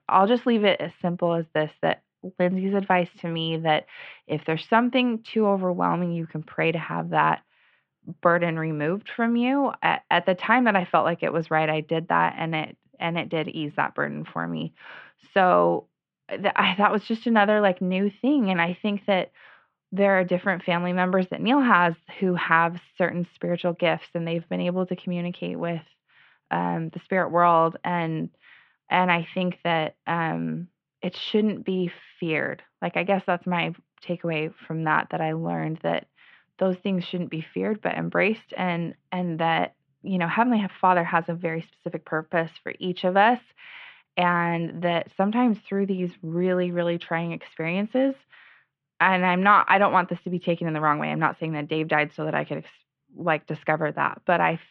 i'll just leave it as simple as this that lindsay's advice to me that if there's something too overwhelming you can pray to have that burden removed from you at, at the time that i felt like it was right i did that and it and it did ease that burden for me so that, I, that was just another like new thing and i think that there are different family members that neil has who have certain spiritual gifts and they've been able to communicate with um, the spirit world and and i think that um it shouldn't be feared like i guess that's my takeaway from that that i learned that those things shouldn't be feared but embraced and and that you know heavenly father has a very specific purpose for each of us and that sometimes through these really really trying experiences and i'm not i don't want this to be taken in the wrong way i'm not saying that dave died so that i could like discover that but i